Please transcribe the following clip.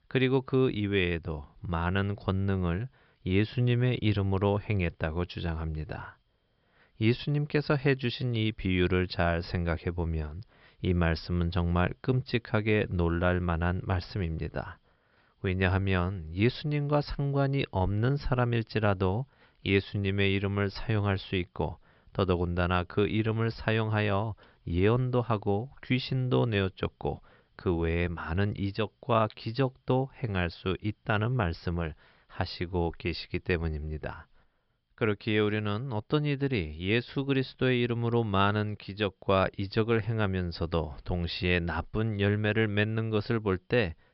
그리고 그 이외에도 많은 권능을 예수님의 이름으로 행했다고 주장합니다. 예수님께서 해주신 이 비유를 잘 생각해 보면 이 말씀은 정말 끔찍하게 놀랄 만한 말씀입니다. 왜냐하면 예수님과 상관이 없는 사람일지라도 예수님의 이름을 사용할 수 있고 더더군다나 그 이름을 사용하여 예언도 하고 귀신도 내어 쫓고. 그 외에 많은 이적과 기적도 행할 수 있다는 말씀을 하시고 계시기 때문입니다. 그렇기에 우리는 어떤 이들이 예수 그리스도의 이름으로 많은 기적과 이적을 행하면서도 동시에 나쁜 열매를 맺는 것을 볼때